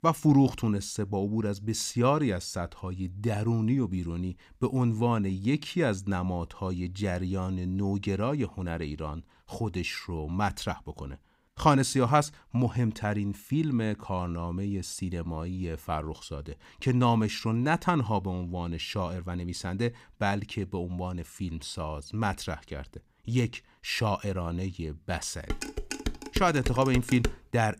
و فروخت تونسته با عبور از بسیاری از سطح های درونی و بیرونی به عنوان یکی از نمادهای جریان نوگرای هنر ایران خودش رو مطرح بکنه. خانه سیاه هست مهمترین فیلم کارنامه سینمایی فرخزاده که نامش رو نه تنها به عنوان شاعر و نویسنده بلکه به عنوان فیلمساز مطرح کرده. یک شاعرانه بسری. شاید انتخاب این فیلم در